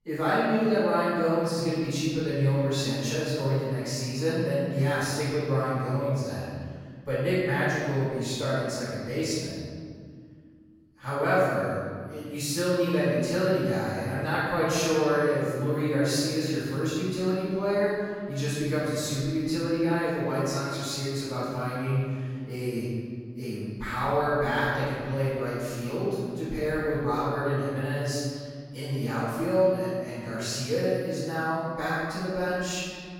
if I knew that Ryan Goings is gonna be cheaper than Yomer Sanchez going to next season, then yeah, stick with Ryan Goings then. But Nick Magical will be starting second baseman. However, it, you still need that utility guy, and I'm not quite sure if Lurie Garcia is your first utility player. He just becomes a super utility guy if the White Sox are serious about finding a. A power bat that could play in right field to pair with Robert and Jimenez in the outfield. And, and Garcia is now back to the bench.